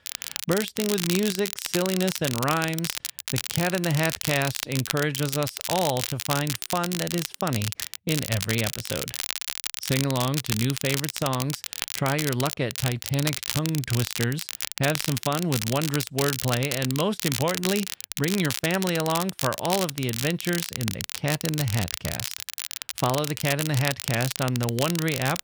Bursting with music, silliness, and rhymes, the Cat in the Hat cast encourages us all to find fun that is funny in every episode. Sing along to new favorite songs, try your luck at titanic tongue twisters, have some fun with wondrous wordplay, and most importantly, bring your family along for all of the adventures in the Cat in the Hat cast. Follow the Cat in the Hat Cast on the Wondery app